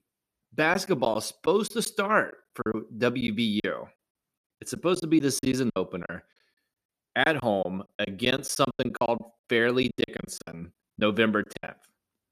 basketball is supposed to start for WBU. It's supposed to be the season opener at home against something called Fairleigh Dickinson, November 10th.